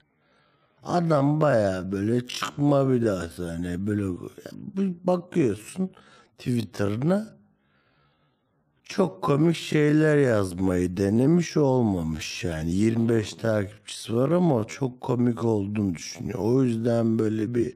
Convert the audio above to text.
Adam bayağı böyle çıkma bir daha ne hani böyle bakıyorsun Twitter'ına. Çok komik şeyler yazmayı denemiş olmamış yani. 25 takipçisi var ama çok komik olduğunu düşünüyor. O yüzden böyle bir